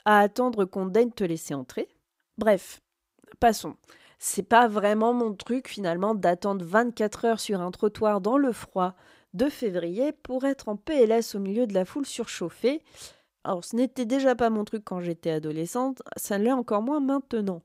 à attendre qu'on daigne te laisser entrer. Bref, passons. C'est pas vraiment mon truc finalement d'attendre 24 heures sur un trottoir dans le froid de février pour être en PLS au milieu de la foule surchauffée. Alors ce n'était déjà pas mon truc quand j'étais adolescente, ça ne l'est encore moins maintenant.